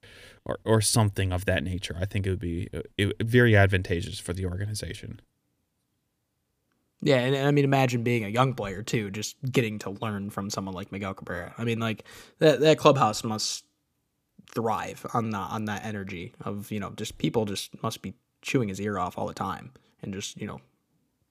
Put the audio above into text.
or, or something of that nature. I think it would be it, very advantageous for the organization. Yeah, and, and I mean, imagine being a young player too, just getting to learn from someone like Miguel Cabrera. I mean, like, that, that clubhouse must thrive on, the, on that energy of, you know, just people just must be chewing his ear off all the time and just, you know,